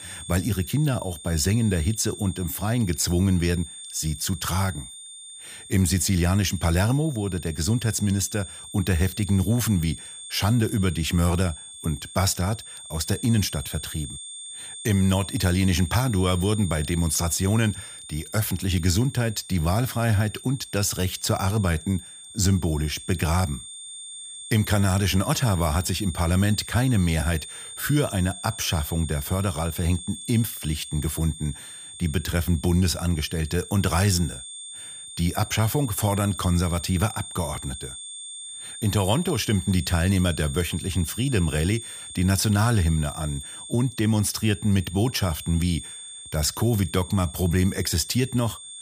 weil ihre Kinder auch bei sengender Hitze und im Freien gezwungen werden, sie zu tragen. Im sizilianischen Palermo wurde der Gesundheitsminister unter heftigen Rufen wie Schande über dich, Mörder und Bastard aus der Innenstadt vertrieben. Im norditalienischen Padua wurden bei Demonstrationen die öffentliche Gesundheit, die Wahlfreiheit und das Recht zu arbeiten symbolisch begraben. Im kanadischen Ottawa hat sich im Parlament keine Mehrheit für eine Abschaffung der föderal verhängten Impfpflichten gefunden, die betreffen Bundesangestellte und Reisende. Die Abschaffung fordern konservative Abgeordnete. In Toronto stimmten die Teilnehmer der wöchentlichen Friedenrally die Nationalhymne an und demonstrierten mit Botschaften wie Das Covid-Dogma-Problem existiert noch,